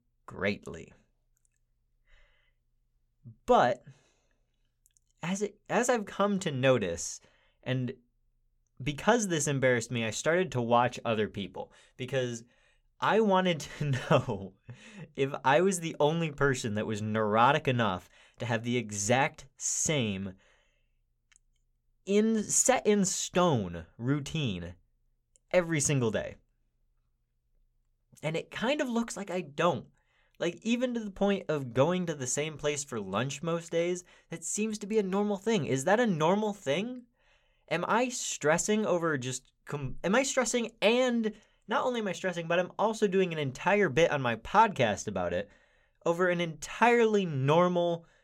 greatly but as it, as i've come to notice and because this embarrassed me i started to watch other people because i wanted to know if i was the only person that was neurotic enough to have the exact same in set in stone routine every single day and it kind of looks like i don't like even to the point of going to the same place for lunch most days that seems to be a normal thing is that a normal thing am i stressing over just com- am i stressing and not only am i stressing but i'm also doing an entire bit on my podcast about it over an entirely normal